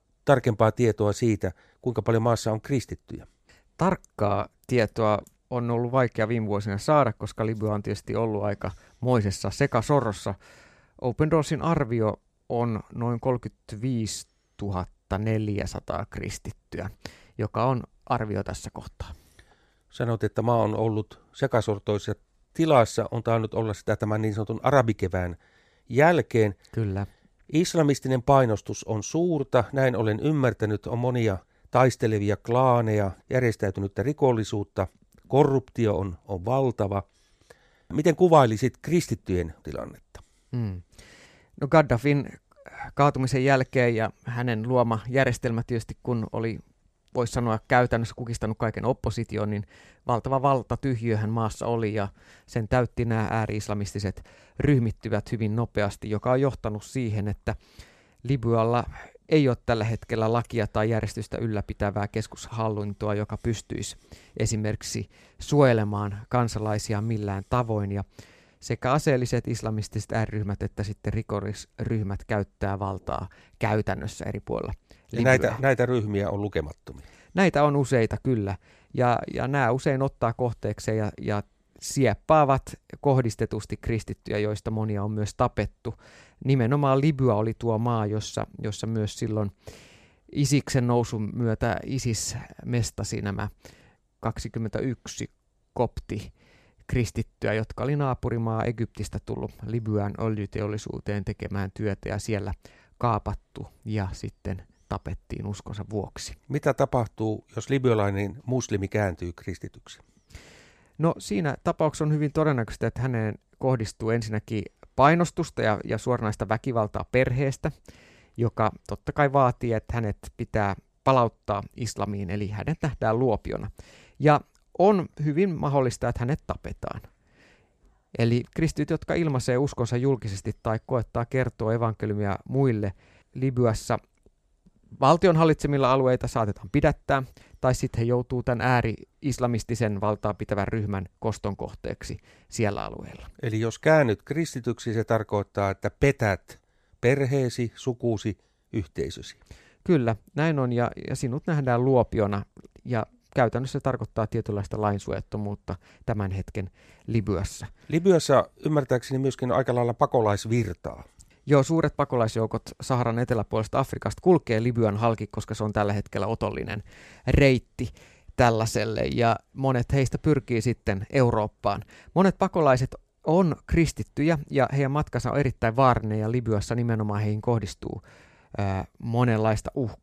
tarkempaa tietoa siitä, kuinka paljon maassa on kristittyjä? Tarkkaa tietoa on ollut vaikea viime vuosina saada, koska Libya on tietysti ollut aika moisessa sekasorrossa. Open Doorsin arvio on noin 35 400 kristittyä, joka on arvio tässä kohtaa. Sanoit, että maa on ollut sekasortoisessa tilassa, on tainnut olla sitä tämän niin sanotun arabikevään jälkeen. Kyllä. Islamistinen painostus on suurta, näin olen ymmärtänyt. On monia taistelevia klaaneja, järjestäytynyttä rikollisuutta, korruptio on, on valtava. Miten kuvailisit kristittyjen tilannetta? Hmm. No Gaddafin kaatumisen jälkeen ja hänen luoma järjestelmä tietysti, kun oli, voisi sanoa, käytännössä kukistanut kaiken opposition, niin valtava valta tyhjyöhän maassa oli ja sen täytti nämä ääri ryhmittyvät hyvin nopeasti, joka on johtanut siihen, että Libyalla ei ole tällä hetkellä lakia tai järjestystä ylläpitävää keskushallintoa, joka pystyisi esimerkiksi suojelemaan kansalaisia millään tavoin. Ja sekä aseelliset islamistiset ääryhmät että sitten rikorisryhmät käyttää valtaa käytännössä eri puolella. Näitä, näitä, ryhmiä on lukemattomia. Näitä on useita kyllä ja, ja nämä usein ottaa kohteeksi ja, ja, sieppaavat kohdistetusti kristittyjä, joista monia on myös tapettu. Nimenomaan Libya oli tuo maa, jossa, jossa myös silloin Isiksen nousun myötä Isis mestasi nämä 21 kopti kristittyä, jotka oli naapurimaa Egyptistä tullut Libyan öljyteollisuuteen tekemään työtä ja siellä kaapattu ja sitten tapettiin uskonsa vuoksi. Mitä tapahtuu, jos libyolainen muslimi kääntyy kristityksi? No siinä tapauksessa on hyvin todennäköistä, että hänen kohdistuu ensinnäkin painostusta ja, ja suoranaista väkivaltaa perheestä, joka totta kai vaatii, että hänet pitää palauttaa islamiin, eli hänet nähdään luopiona. Ja on hyvin mahdollista, että hänet tapetaan. Eli kristityt, jotka ilmaisee uskonsa julkisesti tai koettaa kertoa evankeliumia muille Libyassa, valtion hallitsemilla alueita saatetaan pidättää, tai sitten he joutuu tämän ääri-islamistisen valtaa pitävän ryhmän koston kohteeksi siellä alueella. Eli jos käännyt kristityksi, se tarkoittaa, että petät perheesi, sukuusi, yhteisösi. Kyllä, näin on, ja, ja sinut nähdään luopiona, ja käytännössä se tarkoittaa tietynlaista lainsuojattomuutta tämän hetken Libyassa. Libyassa ymmärtääkseni myöskin aika lailla pakolaisvirtaa. Joo, suuret pakolaisjoukot Saharan eteläpuolesta Afrikasta kulkee Libyan halki, koska se on tällä hetkellä otollinen reitti tällaiselle ja monet heistä pyrkii sitten Eurooppaan. Monet pakolaiset on kristittyjä ja heidän matkansa on erittäin vaarinen ja Libyassa nimenomaan heihin kohdistuu äh, monenlaista